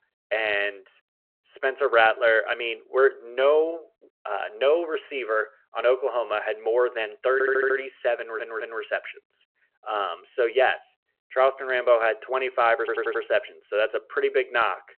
And Spencer Rattler, I mean, we're no uh no receiver on Oklahoma had more than 37 receptions. Um, so yes, Charleston Rambo had 25 receptions, so that's a pretty big knock.